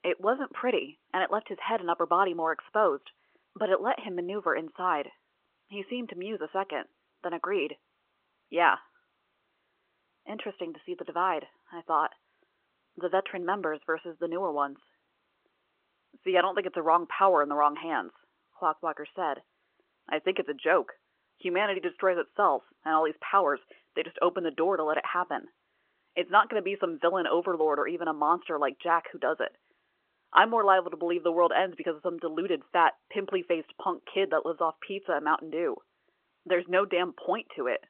It wasn't pretty, and it left his head and upper body more exposed, but it let him maneuver inside. He seemed to muse a second, then agreed. Yeah. Interesting to see the divide, I thought. The veteran members versus the newer ones see i don't think it's the wrong power in the wrong hands clockblocker said i think it's a joke humanity destroys itself and all these powers they just open the door to let it happen it's not going to be some villain overlord or even a monster like jack who does it i'm more liable to believe the world ends because of some deluded fat pimply faced punk kid that lives off pizza and mountain dew there's no damn point to it